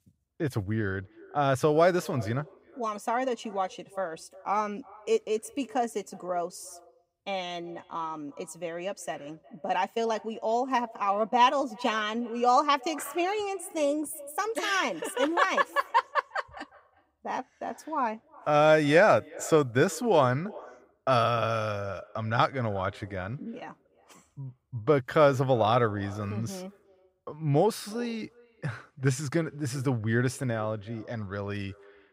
it's weird. Uh, so why this one, Zena? Well, I'm sorry that you watched it first. Um it, it's because it's gross and um it's very upsetting. But I feel like we all have our battles, John. We all have to experience things sometimes in life. That, that's why uh, yeah, so this one uh, I'm not gonna watch again yeah because of a lot of reasons mm-hmm. mostly this is gonna this is the weirdest analogy and really